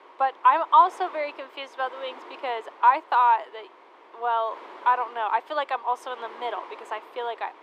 but I'm also very confused about the wings because I thought that well I don't know I feel like I'm also in the middle because I feel like I